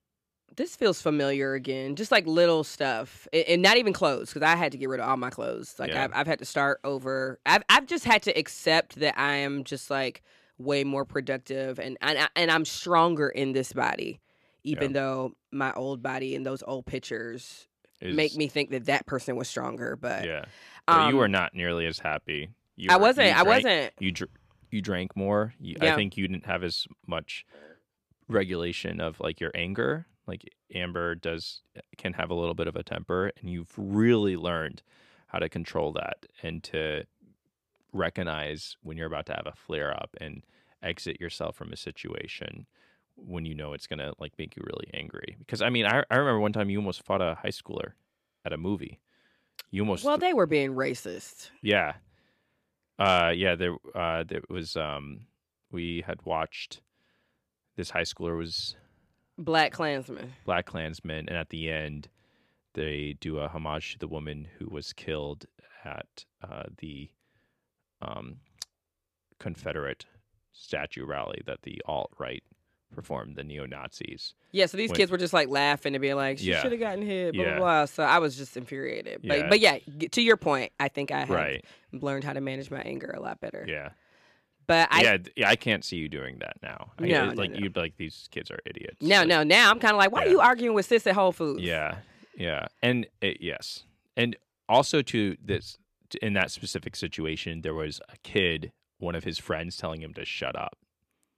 this feels familiar again just like little stuff and, and not even clothes because I had to get rid of all my clothes like yeah. I have had to start over I I've, I've just had to accept that I am just like way more productive and and and I'm stronger in this body even yeah. though my old body and those old pictures Is, make me think that that person was stronger, but yeah. so um, you were not nearly as happy. I wasn't. I wasn't. You drank, I wasn't. You, dr- you drank more. You, yeah. I think you didn't have as much regulation of like your anger. Like Amber does, can have a little bit of a temper, and you've really learned how to control that and to recognize when you're about to have a flare up and exit yourself from a situation when you know it's gonna like make you really angry. Because I mean I I remember one time you almost fought a high schooler at a movie. You almost Well th- they were being racist. Yeah. Uh yeah, there uh there was um we had watched this high schooler was Black Klansman. Black Klansmen and at the end they do a homage to the woman who was killed at uh the um Confederate statue rally that the alt right Perform the neo Nazis. Yeah. So these when, kids were just like laughing and being like, she yeah. should have gotten hit, blah, yeah. blah, blah, So I was just infuriated. But yeah, but yeah to your point, I think I have right. learned how to manage my anger a lot better. Yeah. But I, yeah, I can't see you doing that now. No, I, no, like, no. you'd be like, these kids are idiots. No, so. no, now I'm kind of like, why yeah. are you arguing with sis at Whole Foods? Yeah. Yeah. And it, yes. And also, to this, in that specific situation, there was a kid, one of his friends telling him to shut up.